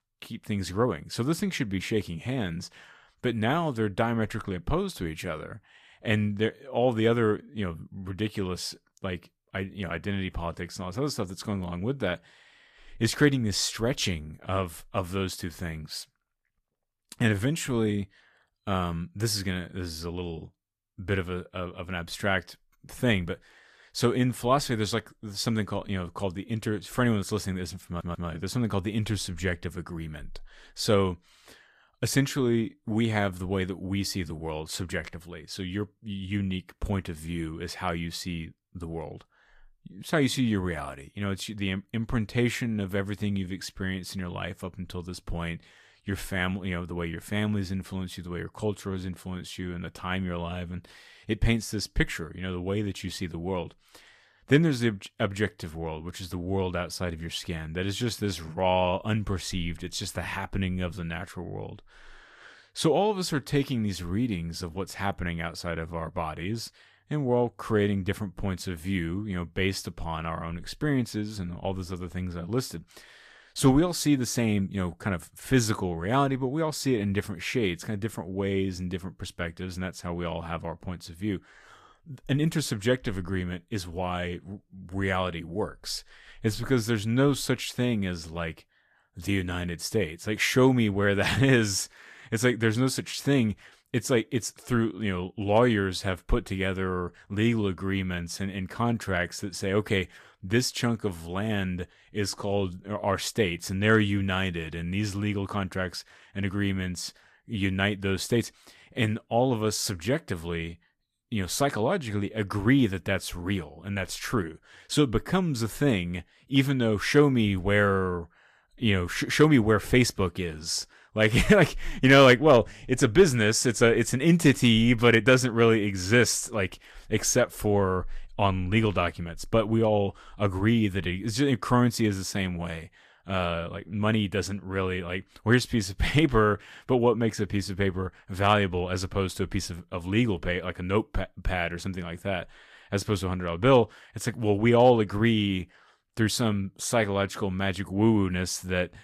keep things growing. So those things should be shaking hands, but now they're diametrically opposed to each other, and all the other you know ridiculous like I, you know identity politics and all this other stuff that's going along with that is creating this stretching of of those two things, and eventually, um, this is gonna this is a little bit of a of an abstract thing, but. So in philosophy, there's like something called you know called the inter for anyone that's listening that isn't familiar. There's something called the intersubjective agreement. So essentially, we have the way that we see the world subjectively. So your unique point of view is how you see the world. It's how you see your reality. You know, it's the imprintation of everything you've experienced in your life up until this point. Your family, you know, the way your family has influenced you, the way your culture has influenced you, and the time you're alive, and it paints this picture. You know, the way that you see the world. Then there's the ob- objective world, which is the world outside of your skin that is just this raw, unperceived, it's just the happening of the natural world. So all of us are taking these readings of what's happening outside of our bodies, and we're all creating different points of view you know based upon our own experiences and all those other things I listed. So we all see the same you know kind of physical reality, but we all see it in different shades, kind of different ways and different perspectives, and that's how we all have our points of view. An intersubjective agreement is why r- reality works. It's because there's no such thing as like the United States. Like, show me where that is. It's like there's no such thing. It's like it's through, you know, lawyers have put together legal agreements and, and contracts that say, okay, this chunk of land is called our states and they're united. And these legal contracts and agreements unite those states. And all of us subjectively you know psychologically agree that that's real and that's true so it becomes a thing even though show me where you know sh- show me where facebook is like like you know like well it's a business it's a it's an entity but it doesn't really exist like except for on legal documents but we all agree that it's just, currency is the same way uh, like money doesn't really like here's a piece of paper, but what makes a piece of paper valuable as opposed to a piece of, of legal pay, like a notepad or something like that, as opposed to a hundred dollar bill? It's like well, we all agree through some psychological magic woo-woo-ness that